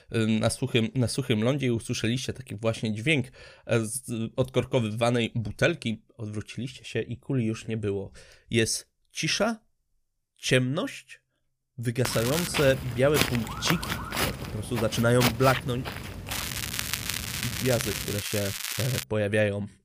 na suchym, na suchym lądzie i usłyszeliście taki właśnie dźwięk od butelki, odwróciliście się i kuli już nie było. Jest cisza, ciemność, wygasające białe punkciki, które po prostu zaczynają blaknąć i gwiazdy, które się... Pojawiają